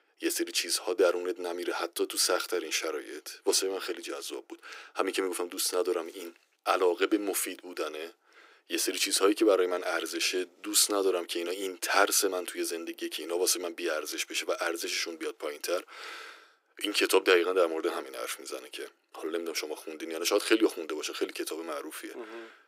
یه سری چیزها درونت نمیره حتی تو سخت شرایط واسه من خیلی جذاب بود همین که میگفتم دوست ندارم این علاقه به مفید بودنه یه سری چیزهایی که برای من ارزشه دوست ندارم که اینا این ترس من توی زندگی که اینا واسه من بی ارزش بشه و ارزششون بیاد پایینتر این کتاب دقیقا در مورد همین حرف میزنه که حالا نمیدونم شما خوندین یعنی شاید خیلی خونده باشه خیلی کتاب معروفیه